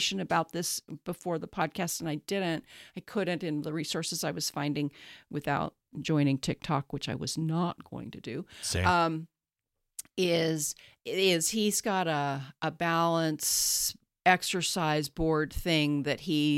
about this before the podcast, and I didn't. I couldn't in the resources I was finding without joining TikTok, which I was not going to do. Same. Um, is is he's got a, a balance. Exercise board thing that he